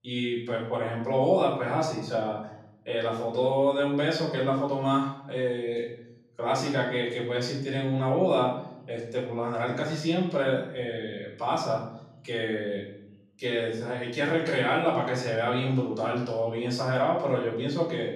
Y pues por ejemplo, bodas, pues así, o sea, eh, la foto de un beso, que es la foto más eh, clásica que, que puede existir en una boda, este, por pues, lo general casi siempre eh, pasa que, que hay que recrearla para que se vea bien brutal, todo bien exagerado, pero yo pienso que,